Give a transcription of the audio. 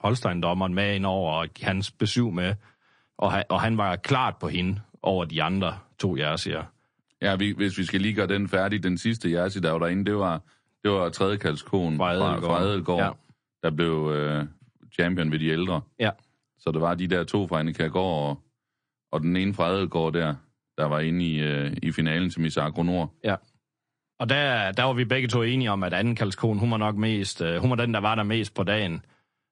Holstein-Dommeren med ind over og gi- hans besøg med, og, ha- og han var klart på hende over de andre to jersier Ja, vi, hvis vi skal lige gøre den færdig, den sidste jersi der var derinde, det var, det var tredjekalskone fra Edelgaard, ja. der blev øh, champion ved de ældre. Ja. Så det var de der to fra Enikagård, og, og den ene fra Edelgaard der, der var inde i øh, i finalen til Misagro Nord. Ja. Og der, der var vi begge to enige om at anden koen, hun var nok mest øh, hun var den der var der mest på dagen,